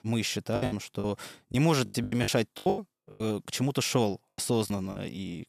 Мы считаем, что не может тебе мешать то, к чему-то шел осознанно, и,